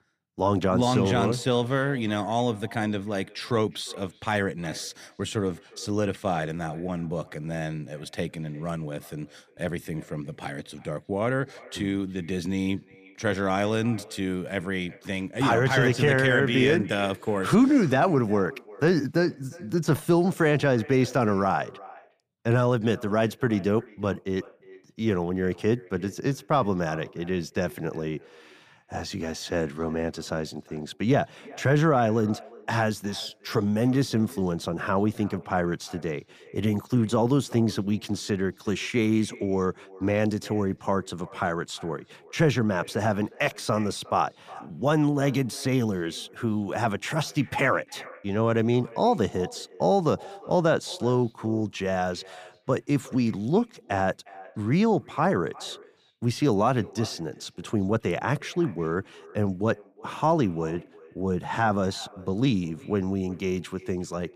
Long John Long Silver. Long John Silver, you know, all of the kind of like tropes of pirateness were sort of solidified in that one book. And then it was taken and run with, and everything from the Pirates of Dark Water to the Disney Treasure Island to everything. Pirates, know, Pirates of the, of Car- the Caribbean, Caribbean. Duh, of course. Who knew that would work? The, the, it's a film franchise based on a ride. And I'll admit, the ride's pretty dope, but it, you know, when you're a kid, but it's it's problematic. It is definitely. As you guys said, romanticizing things. But yeah, Treasure Island has this tremendous influence on how we think of pirates today. It includes all those things that we consider cliches or mandatory parts of a pirate story treasure maps that have an X on the spot, one legged sailors who have a trusty parrot. You know what I mean? All the hits, all, the, all that slow, cool jazz. But if we look at real pirates, we see a lot of dissonance between what they actually were and what Hollywood would have us believe when we engage with things like